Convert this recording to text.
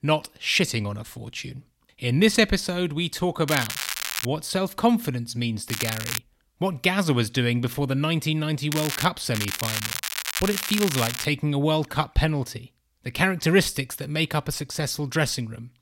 Not Shitting on a Fortune. In this episode, we talk about what self confidence means to Gary. What Gaza was doing before the 1990 World Cup semi final, what it feels like taking a World Cup penalty, the characteristics that make up a successful dressing room,